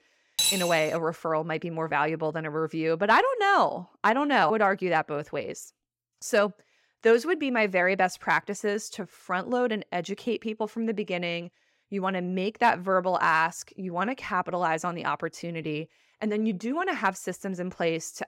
in a way, a referral might be more valuable than a review, but I don't know. I don't know. I would argue that both ways. So, those would be my very best practices to front load and educate people from the beginning. You wanna make that verbal ask, you wanna capitalize on the opportunity. And then you do want to have systems in place to